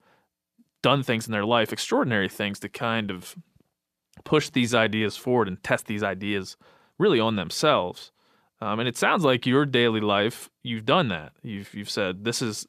done things in their life, extraordinary things, to kind of push these ideas forward and test these ideas really on themselves. Um, and it sounds like your daily life—you've done that. you have said this is